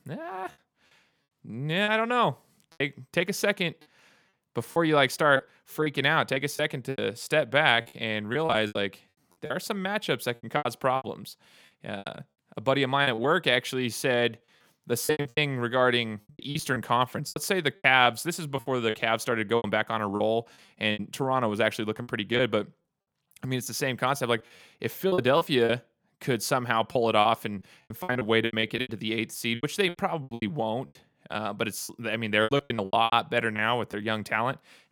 Nah. nah, I don't know. Take take a second before you like start freaking out, take a second to step back and realize like there are some matchups that can cause problems. Uh, a buddy of mine at work actually said the same thing regarding the Eastern Conference. Let's say the Cavs, this is before the Cavs started going back on a roll, and Toronto was actually looking pretty good, but I mean, it's the same concept. Like, if Philadelphia could somehow pull it off and, and find a way to make it into the eighth seed, which they probably won't, uh, but it's. I mean, they're looking a lot better now with their young talent